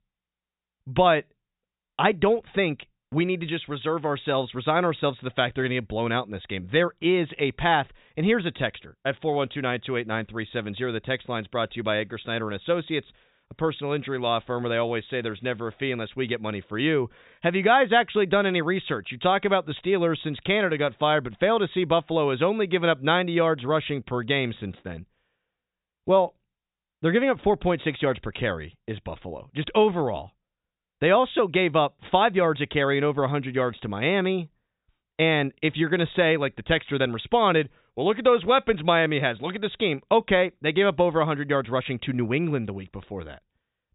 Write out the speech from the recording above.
but I don't think we need to just reserve ourselves resign ourselves to the fact they're going to get blown out in this game there is a path and here's a texture at 412 928 9370 the text lines brought to you by edgar snyder and associates a personal injury law firm where they always say there's never a fee unless we get money for you have you guys actually done any research you talk about the steelers since canada got fired but fail to see buffalo has only given up 90 yards rushing per game since then well they're giving up 4.6 yards per carry is buffalo just overall they also gave up five yards of carry and over 100 yards to Miami. And if you're going to say, like the texture then responded, well, look at those weapons Miami has. Look at the scheme. Okay. They gave up over 100 yards rushing to New England the week before that.